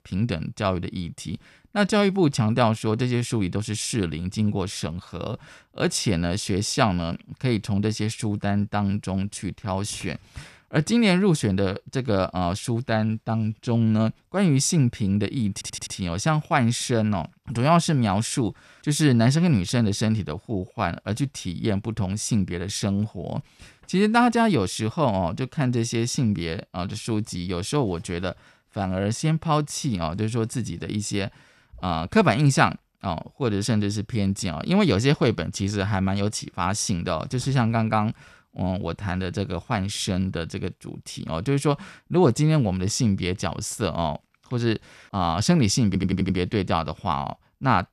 平等教育的议题。那教育部强调说，这些书籍都是适龄、经过审核，而且呢，学校呢可以从这些书单当中去挑选。而今年入选的这个呃书单当中呢，关于性平的议题哦，像换身哦，主要是描述就是男生跟女生的身体的互换，而去体验不同性别的生活。其实大家有时候哦，就看这些性别啊的书籍，有时候我觉得反而先抛弃哦，就是说自己的一些啊刻板印象哦，或者甚至是偏见哦，因为有些绘本其实还蛮有启发性的，就是像刚刚。嗯、哦，我谈的这个换身的这个主题哦，就是说，如果今天我们的性别角色哦，或是啊、呃、生理性别对调的话哦，那